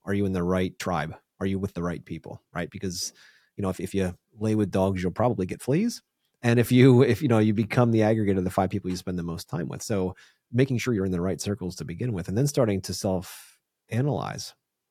are you in the right tribe? Are you with the right people? Right. Because, you know, if, if you lay with dogs, you'll probably get fleas. And if you, if you know, you become the aggregate of the five people you spend the most time with. So making sure you're in the right circles to begin with and then starting to self analyze,